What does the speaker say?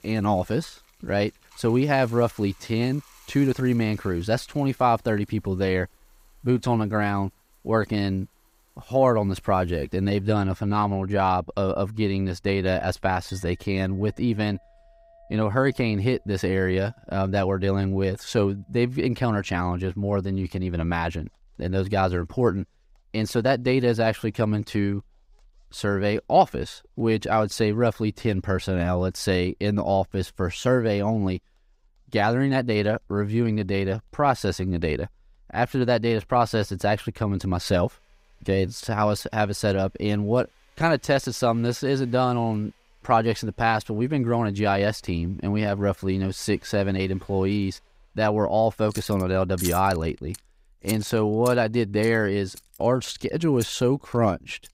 and office right so we have roughly 10 2 to 3 man crews that's 25 30 people there boots on the ground working hard on this project and they've done a phenomenal job of, of getting this data as fast as they can with even you know hurricane hit this area um, that we're dealing with so they've encountered challenges more than you can even imagine and those guys are important and so that data is actually coming to survey office which i would say roughly 10 personnel let's say in the office for survey only gathering that data reviewing the data processing the data after that data is processed it's actually coming to myself Okay, it's how us have it set up, and what kind of tested something. This isn't done on projects in the past, but we've been growing a GIS team, and we have roughly you know six, seven, eight employees that were all focused on at LWI lately. And so, what I did there is our schedule was so crunched.